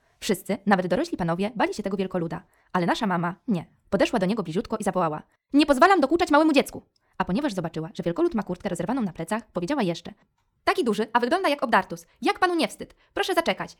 Wszyscy, nawet dorośli panowie, bali się tego wielkoluda, ale nasza mama nie. Podeszła do niego bliżutko i zawołała. Nie pozwalam dokuczać małemu dziecku. A ponieważ zobaczyła, że wielkolud ma kurtkę rozerwaną na plecach, powiedziała jeszcze. Taki duży, a wygląda jak obdartus. Jak panu nie wstyd. Proszę zaczekać.